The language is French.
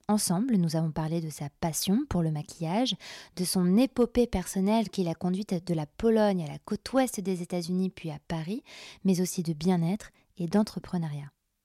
Ensemble, nous avons parlé de sa passion pour le maquillage, de son épopée personnelle qui l'a conduite de la Pologne à la côte ouest des États-Unis puis à Paris, mais aussi de bien-être et d'entrepreneuriat.